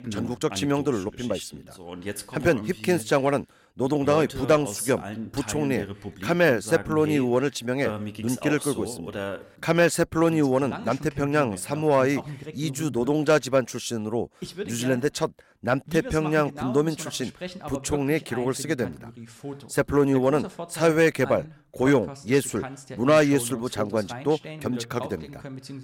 전국적 지명도를 높인 바 있습니다. 한편 힙킨스 장관은 노동당의 부당수겸 부총리 카멜 세플로니 의원을 지명해 눈길을 끌고 있습니다. 카멜 세플로니 의원은 남태평양 사모아의 이주 노동자 집안 출신으로 뉴질랜드첫 남태평양 군도민 출신 부총리의 기록을 쓰게 됩니다. 세플로니우원은 사회의 개발, 고용, 예술, 문화예술부 장관직도 겸직하게 됩니다.